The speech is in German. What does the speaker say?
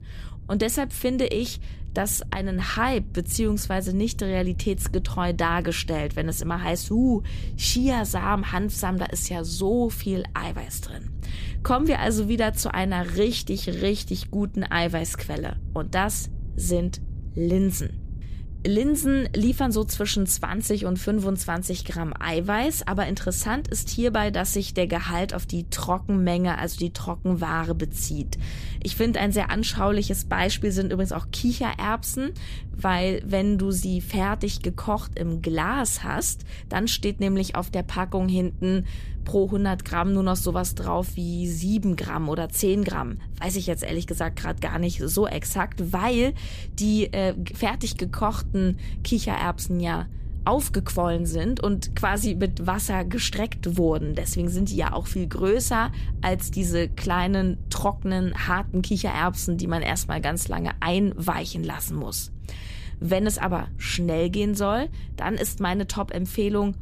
Und deshalb finde ich, das einen Hype bzw. nicht realitätsgetreu dargestellt, wenn es immer heißt, uh, schiersam, Hanfsam, da ist ja so viel Eiweiß drin. Kommen wir also wieder zu einer richtig, richtig guten Eiweißquelle. Und das sind Linsen. Linsen liefern so zwischen 20 und 25 Gramm Eiweiß, aber interessant ist hierbei, dass sich der Gehalt auf die Trockenmenge, also die Trockenware bezieht. Ich finde, ein sehr anschauliches Beispiel sind übrigens auch Kichererbsen, weil wenn du sie fertig gekocht im Glas hast, dann steht nämlich auf der Packung hinten, Pro 100 Gramm nur noch sowas drauf wie 7 Gramm oder 10 Gramm. Weiß ich jetzt ehrlich gesagt gerade gar nicht so exakt, weil die äh, fertig gekochten Kichererbsen ja aufgequollen sind und quasi mit Wasser gestreckt wurden. Deswegen sind die ja auch viel größer als diese kleinen, trockenen, harten Kichererbsen, die man erstmal ganz lange einweichen lassen muss. Wenn es aber schnell gehen soll, dann ist meine Top-Empfehlung,